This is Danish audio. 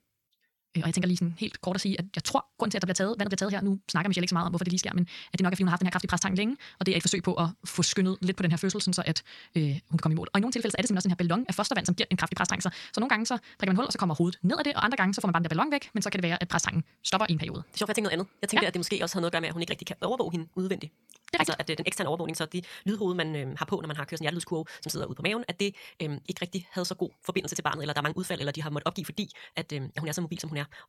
Og jeg tænker lige sådan helt kort at sige, at jeg tror, grunden til, at der bliver taget, vandet bliver taget her, nu snakker Michelle ikke så meget om, hvorfor det lige sker, men at det nok er, fordi hun har haft den her kraftige presstang længe, og det er et forsøg på at få skyndet lidt på den her fødsel, så at øh, hun kan komme i mål. Og i nogle tilfælde, så er det simpelthen også den her ballon af fostervand, som giver en kraftig presstang. Så, så, nogle gange, så prikker man hul, og så kommer hovedet ned af det, og andre gange, så får man bare den der ballon væk, men så kan det være, at presstangen stopper i en periode. Det er sjovt, at jeg tænkte noget andet. Jeg tænkte, ja. at det måske også havde noget at gøre med, at hun ikke rigtig kan overvåge hende udvendigt. Det er altså, rigtigt. At, at den eksterne overvågning, så de lydhode man øh, har på, når man har kørt en hjertelydskurve, som sidder ude på maven, at det øh, ikke rigtig havde så god forbindelse til barnet eller der er mange udfald eller de har måttet opgive, fordi at øh, hun er så mobil som hun er